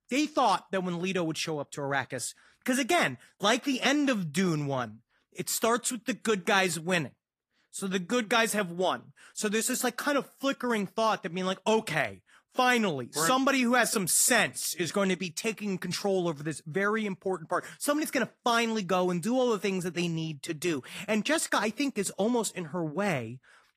they thought that when Leto would show up to Arrakis, because again, like the end of Dune one, it starts with the good guys winning. So the good guys have won. So there's this like kind of flickering thought that mean like okay, finally right. somebody who has some sense is going to be taking control over this very important part. Somebody's going to finally go and do all the things that they need to do. And Jessica I think is almost in her way.